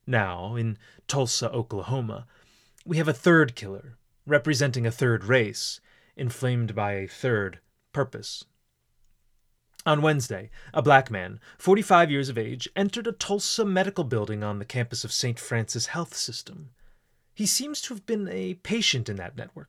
Now, in Tulsa, Oklahoma, we have a third killer, representing a third race, inflamed by a third purpose. On Wednesday, a black man, 45 years of age, entered a Tulsa medical building on the campus of St. Francis Health System. He seems to have been a patient in that